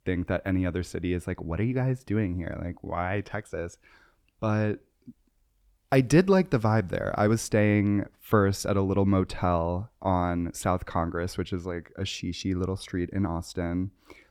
think that any other city is like what are you guys doing here like why texas but I did like the vibe there. I was staying first at a little motel on South Congress, which is like a shishi little street in Austin.